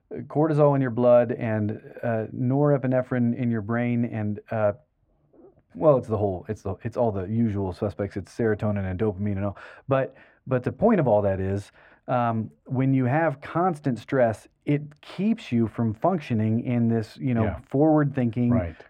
cortisol in your blood and uh, norepinephrine in your brain and. Uh, well, it's the whole, it's the, it's all the usual suspects. It's serotonin and dopamine and all. But, but the point of all that is, um, when you have constant stress, it keeps you from functioning in this, you know, yeah. forward thinking,